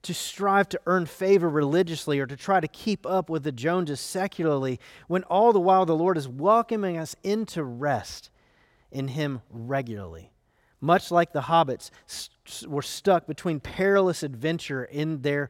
to strive to earn favor religiously or to try to keep up with the joneses secularly when all the while the lord is welcoming us into rest in him regularly much like the hobbits were stuck between perilous adventure in their